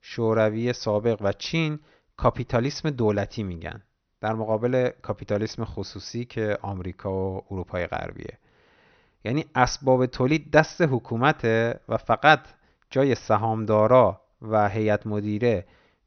شوروی سابق و چین کاپیتالیسم دولتی میگن در مقابل کاپیتالیسم خصوصی که آمریکا و اروپای غربیه یعنی اسباب تولید دست حکومته و فقط جای سهامدارا و هیئت مدیره